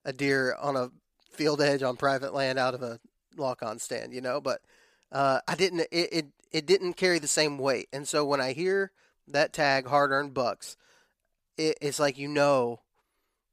a deer on a field edge on private land out of a lock on stand, you know. But uh, I didn't. It, it it didn't carry the same weight. And so when I hear that tag, hard earned bucks, it, it's like you know,